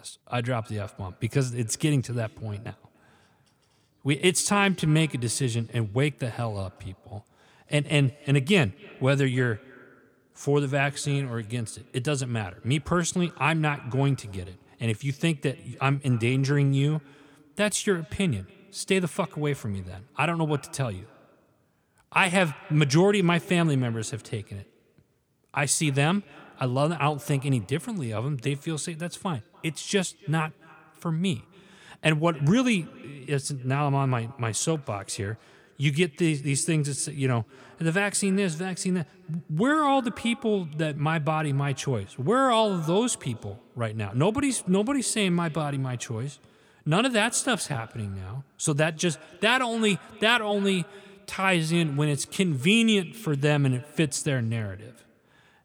I dropped the f bomb because it's getting to that point now. We, it's time to make a decision and wake the hell up, people. And, and, and again, whether you're for the vaccine or against it, it doesn't matter. Me personally, I'm not going to get it. And if you think that I'm endangering you, that's your opinion. Stay the fuck away from me then. I don't know what to tell you. I have majority of my family members have taken it. I see them. I love them. I don't think any differently of them. They feel safe. That's fine. It's just not for me. And what really is now? I'm on my, my soapbox here. You get these these things. That say, you know and the vaccine this vaccine that. Where are all the people that my body, my choice? Where are all of those people right now? Nobody's nobody's saying my body, my choice. None of that stuff's happening now. So that just that only that only ties in when it's convenient for them and it fits their narrative.